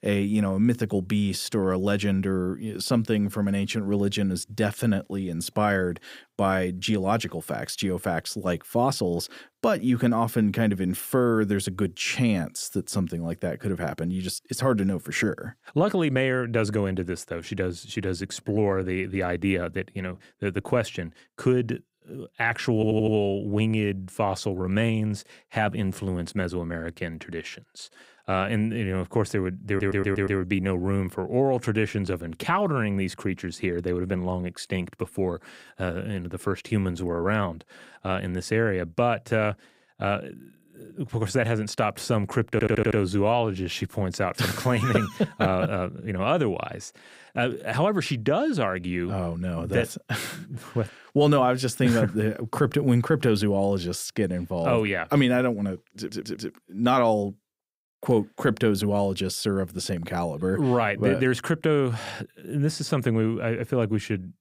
a you know, a mythical beast or a legend or you know, something from an ancient religion is definitely inspired. By geological facts, geofacts like fossils, but you can often kind of infer there's a good chance that something like that could have happened. You just it's hard to know for sure. Luckily, Mayer does go into this though. She does she does explore the the idea that you know the the question could. Actual winged fossil remains have influenced Mesoamerican traditions, uh, and you know, of course, there would there would be no room for oral traditions of encountering these creatures here. They would have been long extinct before uh, you know, the first humans were around uh, in this area. But uh, uh, of course, that hasn't stopped some cryptozoologists, She points out from claiming, uh, uh, you know, otherwise. Uh, however, she does argue. Oh no, that's that, well. No, I was just thinking of the crypto when cryptozoologists get involved. Oh yeah, I mean, I don't want to. Not all quote cryptozoologists are of the same caliber, right? But. There's crypto. and This is something we. I feel like we should